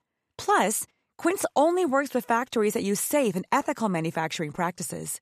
Plus, Quince only works with factories that use safe and ethical manufacturing practices